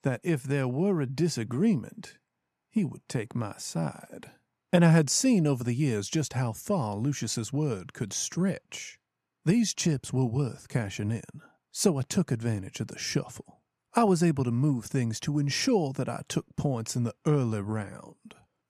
that if there were a disagreement, he would take my side. And I had seen over the years just how far Lucius's word could stretch. These chips were worth cashing in, so I took advantage of the shuffle. I was able to move things to ensure that I took points in the early round.